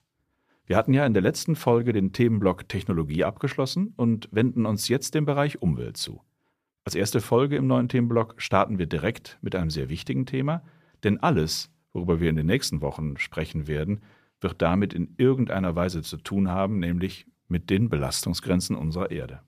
Wir hatten ja in der letzten Folge den Themenblock Technologie abgeschlossen und wenden uns jetzt dem Bereich Umwelt zu. Als erste Folge im neuen Themenblock starten wir direkt mit einem sehr wichtigen Thema, denn alles, worüber wir in den nächsten Wochen sprechen werden, wird damit in irgendeiner Weise zu tun haben, nämlich mit den Belastungsgrenzen unserer Erde.